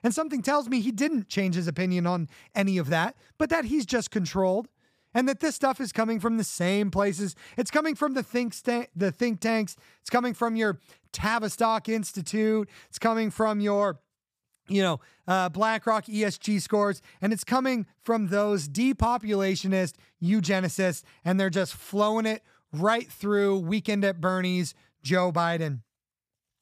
And something tells me he didn't change his opinion on any of that, but that he's just controlled. And that this stuff is coming from the same places. It's coming from the think st- the think tanks. It's coming from your Tavistock Institute. It's coming from your, you know, uh, BlackRock ESG scores. And it's coming from those depopulationist eugenicists. And they're just flowing it right through. Weekend at Bernie's, Joe Biden.